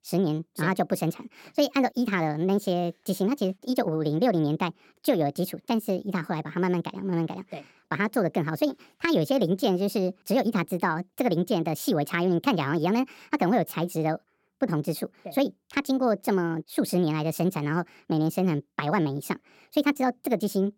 嗯，十年，然后它就不生产。所以按照伊塔的那些机型，它其实一九五零、六零年代就有基础，但是伊塔后来把它慢慢改良，慢慢改良，对，把它做得更好。所以它有一些零件就是只有伊塔知道这个零件的细微差，因为你看起来好像一样，但是它可能会有材质的不同之处，對所以。他经过这么数十年来的生产，然后每年生产百万枚以上，所以他知道这个机芯